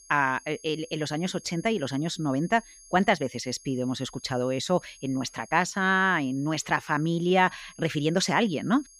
a, a, en los años 80 y los años 90, ¿cuántas veces Spide, hemos escuchado eso en nuestra casa, en nuestra familia, refiriéndose a alguien, ¿no?